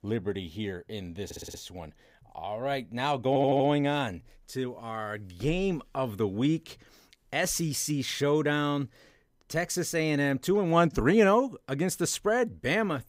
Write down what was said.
Liberty here in this one. All right, now going on to our game of the week, SEC Showdown, Texas A&M 2 and 1, 3 and 0 against the spread, Bama